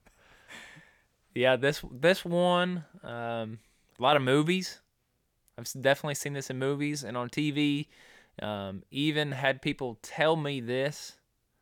Yeah this this one um, a lot of movies. I've definitely seen this in movies and on TV. Um, even had people tell me this